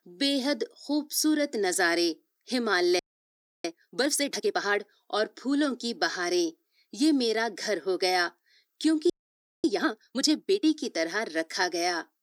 बेहद खूबसूरत नजारे हिमालय बर्फ से ढके पहाड़ और फूलों की बहारें ये मेरा घर हो गया क्योंकि यहाँ मुझे बेटी की तरह रखा गया